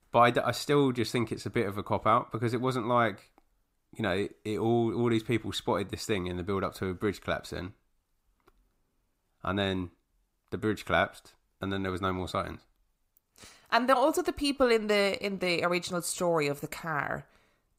but I, I still just think it's a bit of a cop-out because it wasn't like you know it, it all all these people spotted this thing in the build-up to a bridge collapsing and then the bridge collapsed and then there was no more signs. and the, also the people in the in the original story of the car